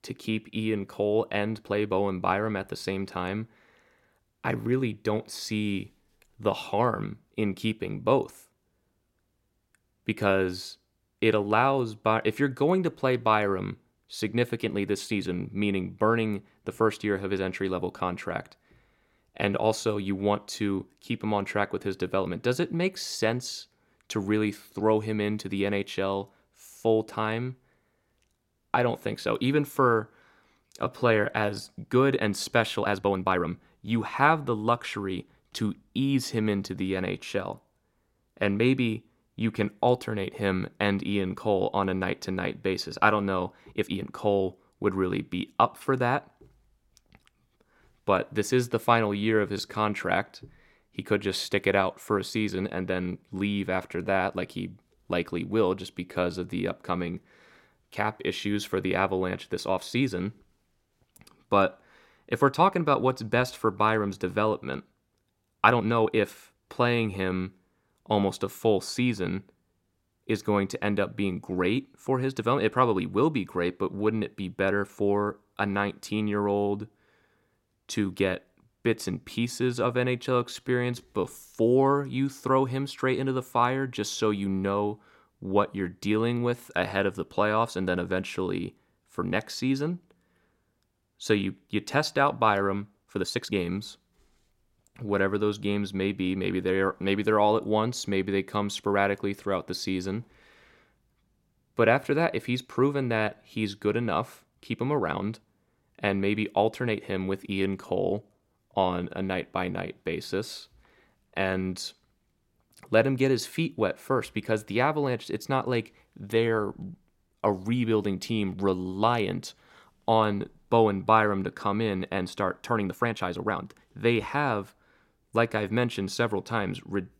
to keep Ian Cole and play Bo and Byram at the same time, I really don't see the harm in keeping both. Because. It allows, By- if you're going to play Byram significantly this season, meaning burning the first year of his entry level contract, and also you want to keep him on track with his development, does it make sense to really throw him into the NHL full time? I don't think so. Even for a player as good and special as Bowen Byram, you have the luxury to ease him into the NHL. And maybe you can alternate him and ian cole on a night-to-night basis i don't know if ian cole would really be up for that but this is the final year of his contract he could just stick it out for a season and then leave after that like he likely will just because of the upcoming cap issues for the avalanche this off season but if we're talking about what's best for byram's development i don't know if playing him Almost a full season is going to end up being great for his development. It probably will be great, but wouldn't it be better for a 19 year old to get bits and pieces of NHL experience before you throw him straight into the fire just so you know what you're dealing with ahead of the playoffs and then eventually for next season? So you you test out Byram for the six games whatever those games may be, maybe they're maybe they're all at once, maybe they come sporadically throughout the season. But after that, if he's proven that he's good enough, keep him around and maybe alternate him with Ian Cole on a night by night basis and let him get his feet wet first because the Avalanche it's not like they're a rebuilding team reliant on Bowen Byram to come in and start turning the franchise around. They have, like I've mentioned several times,